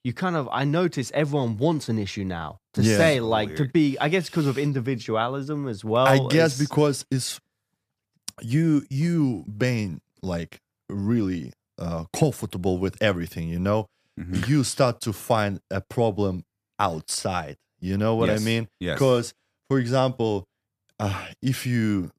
you kind of i notice everyone wants an issue now to yeah, say like weird. to be i guess because of individualism as well i as- guess because it's you you being like really uh, comfortable with everything you know Mm-hmm. you start to find a problem outside you know what yes, i mean yes. cuz for example uh, if you